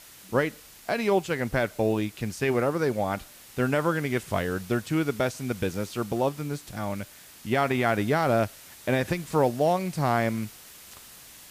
right? eddie oldchuck and pat foley can say whatever they want. they're never going to get fired. they're two of the best in the business. they're beloved in this town. yada, yada, yada. and i think for a long time,